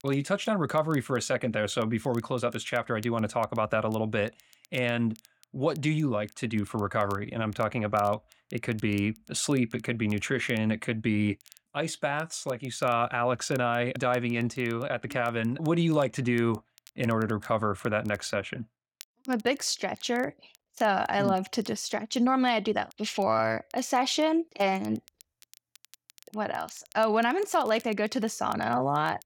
Well, you touched on recovery for a second there. So before we close out this chapter, I do want to talk about that a little bit. And what do you like to do for recovery? And I'm talking about it could be sleep, it could be nutrition, it could be ice baths, like you saw Alex and I diving into at the cabin. What do you like to do in order to recover for that next session? I'm a big stretcher. So I hmm. love to just stretch. And normally I do that before a session. And what else? Oh, when I'm in Salt Lake, I go to the sauna a lot.